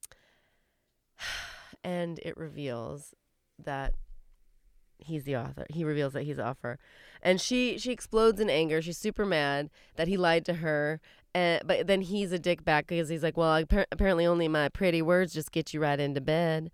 And it reveals. That he's the author, he reveals that he's the author, and she she explodes in anger. She's super mad that he lied to her, and but then he's a dick back because he's like, well, apparently only my pretty words just get you right into bed,